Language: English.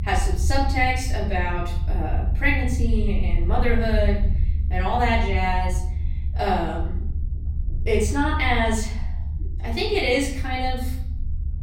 has some subtext about uh, pregnancy and motherhood and all that jazz. Um, it's not as I think it is kind of